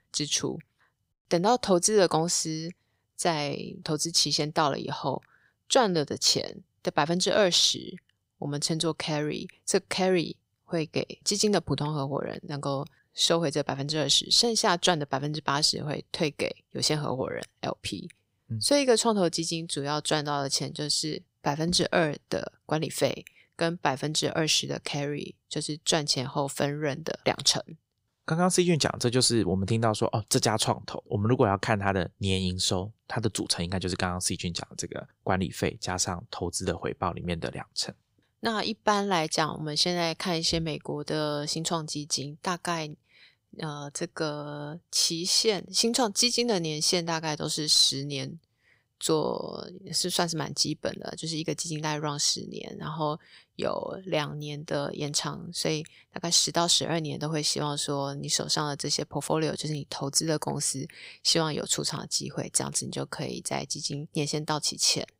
支出。等到投资的公司在投资期限到了以后，赚了的钱的百分之二十，我们称作 carry，这 carry 会给基金的普通合伙人能够收回这百分之二十，剩下赚的百分之八十会退给有限合伙人 LP、嗯。所以一个创投基金主要赚到的钱就是。百分之二的管理费跟百分之二十的 carry，就是赚钱后分润的两成。刚刚 C 君讲，这就是我们听到说哦，这家创投，我们如果要看它的年营收，它的组成应该就是刚刚 C 君讲的这个管理费加上投资的回报里面的两成。那一般来讲，我们现在看一些美国的新创基金，大概呃这个期限，新创基金的年限大概都是十年。做是算是蛮基本的，就是一个基金大概 run 十年，然后有两年的延长，所以大概十到十二年都会希望说，你手上的这些 portfolio，就是你投资的公司，希望有出场的机会，这样子你就可以在基金年限到期前